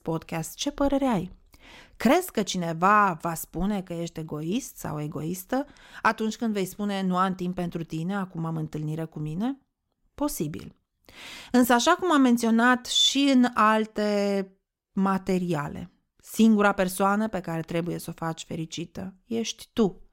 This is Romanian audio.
podcast ce părere ai. Crezi că cineva va spune că ești egoist sau egoistă atunci când vei spune nu am timp pentru tine, acum am întâlnire cu mine? Posibil. Însă, așa cum am menționat și în alte materiale, singura persoană pe care trebuie să o faci fericită ești tu.